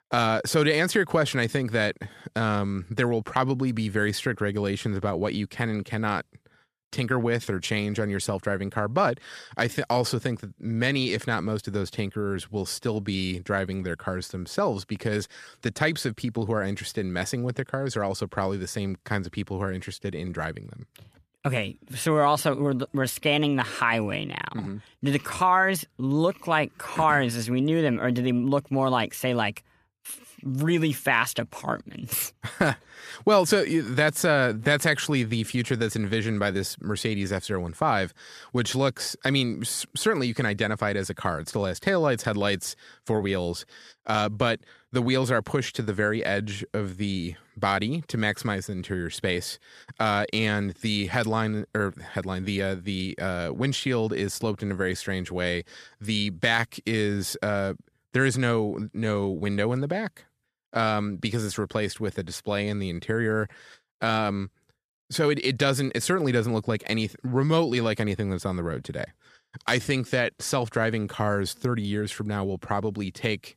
Uh, so to answer your question, I think that um, there will probably be very strict regulations about what you can and cannot tinker with or change on your self-driving car. But I th- also think that many, if not most of those tinkerers will still be driving their cars themselves because the types of people who are interested in messing with their cars are also probably the same kinds of people who are interested in driving them. OK, so we're also we're, we're scanning the highway now. Mm-hmm. Do the cars look like cars as we knew them or do they look more like, say, like really fast apartments. well, so that's uh, that's actually the future that's envisioned by this Mercedes F015, which looks... I mean, c- certainly you can identify it as a car. It still has taillights, headlights, four wheels, uh, but the wheels are pushed to the very edge of the body to maximize the interior space, uh, and the headline... or headline... the, uh, the uh, windshield is sloped in a very strange way. The back is... Uh, there is no, no window in the back, um, because it's replaced with a display in the interior. Um, so it, it doesn't it certainly doesn't look like anything remotely like anything that's on the road today. I think that self driving cars thirty years from now will probably take